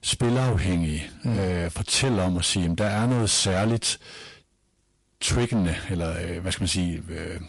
spilafhængige, mm. øh, fortæller om at sige, at der er noget særligt triggende, eller øh, hvad skal man sige,